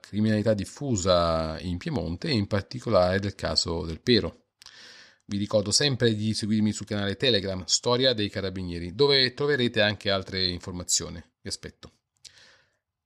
criminalità diffusa in Piemonte e in particolare del caso del Pero. Vi ricordo sempre di seguirmi sul canale Telegram, Storia dei Carabinieri, dove troverete anche altre informazioni. Vi aspetto.